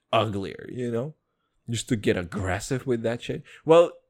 uglier, you know? Just to get aggressive with that shit. Well,